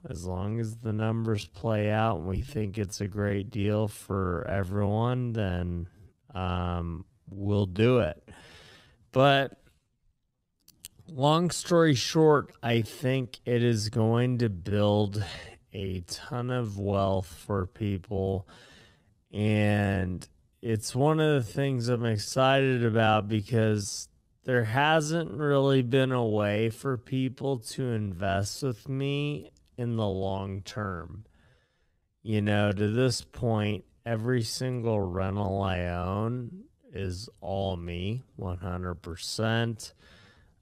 as long as the numbers play out and we think it's a great deal for everyone, then um, we'll do it. But long story short, I think it is going to build a ton of wealth for people, and it's one of the things I'm excited about because there hasn't really been a way for people to invest with me in the long term you know to this point every single rental I own is all me